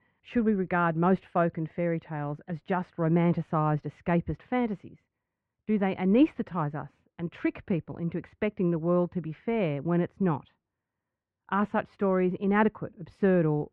should we regard most folk and fairy tales as just romanticized escapist fantasies? Do they anesthetize us and trick people into expecting the world to be fair when it's not? Are such stories inadequate, absurd